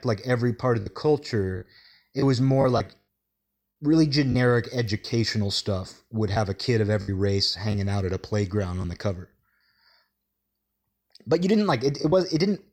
like every part of the culture. It was more like really generic educational stuff would have a kid of every race hanging out at a playground on the cover. But you didn't like it, it was, it didn't,